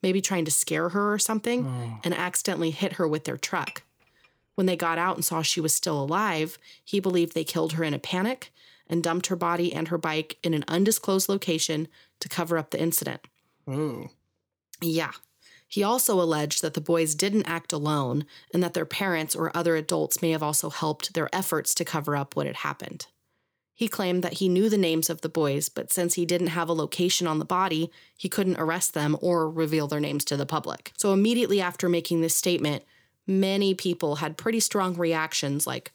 maybe trying to scare her or something, oh. and accidentally hit her with their truck. When they got out and saw she was still alive, he believed they killed her in a panic and dumped her body and her bike in an undisclosed location to cover up the incident oh. yeah he also alleged that the boys didn't act alone and that their parents or other adults may have also helped their efforts to cover up what had happened he claimed that he knew the names of the boys but since he didn't have a location on the body he couldn't arrest them or reveal their names to the public so immediately after making this statement many people had pretty strong reactions like